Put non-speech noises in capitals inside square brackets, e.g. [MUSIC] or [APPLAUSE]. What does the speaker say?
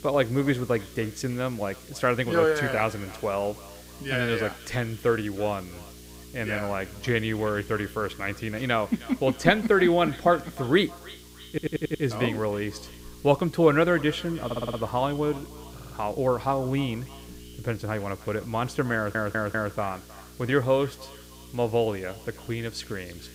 but like movies with like dates in them. Like, it started, I think, with yeah, like yeah, 2012. Yeah. And then there's yeah. like 1031. And yeah. then like January 31st, 19. You know, [LAUGHS] well, 1031 part three is oh. being released. Welcome to another edition of the Hollywood. How, or halloween depends on how you want to put it monster marathon with your host malvolia the queen of screams